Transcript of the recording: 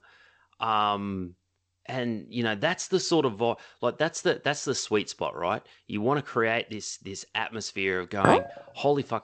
um, and you know that's the sort of like that's the that's the sweet spot right you want to create this this atmosphere of going holy